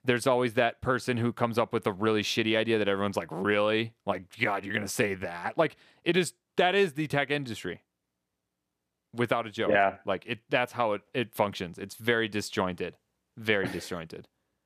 there's always that person who comes up with a really shitty idea that everyone's like really like god you're gonna say that like it is that is the tech industry without a joke yeah like it that's how it, it functions it's very disjointed very disjointed